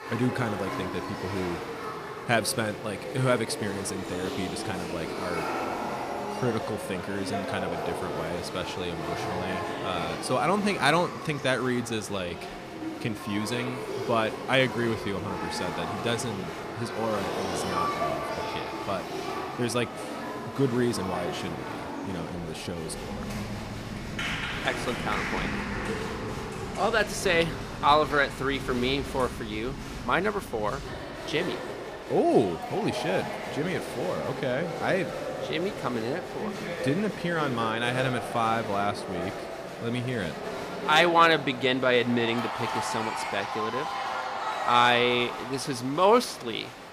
i do kind of like think that people who have spent like who have experience in therapy just kind of like are critical thinkers in kind of a different way especially emotionally uh so i don't think i don't think that reads as like confusing but i agree with you 100% that he doesn't his aura is not of a kid but there's like good reason why it shouldn't be you know in the show's lore excellent counterpoint all that to say oliver at three for me and four for you my number four jimmy oh holy shit jimmy at four okay i jimmy coming in at four didn't appear on mine i had him at five last week let me hear it I want to begin by admitting the pick is somewhat speculative. I this was mostly